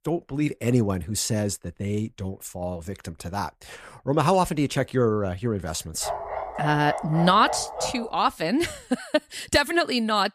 don't believe anyone who says that they don't fall victim to that how often do you check your uh, your investments uh, not too often definitely not